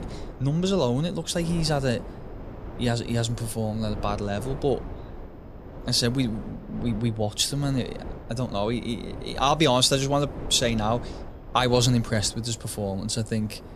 numbers alone, it looks like he's had a he has he hasn't performed at a bad level. But as I said we we we watched him, and it, I don't know. It, it, it, I'll be honest. I just want to say now, I wasn't impressed with his performance. I think.